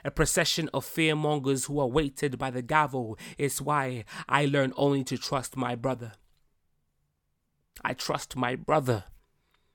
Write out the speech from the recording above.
a procession of fear mongers who are weighted by the gavel it's why i learn only to trust my brother i trust my brother